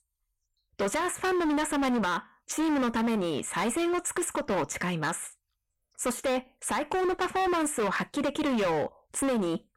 。ドジャースファンの皆様にはチームのために最善を尽くすことを誓います。そして最高のパフォーマンスを発揮できるよう常に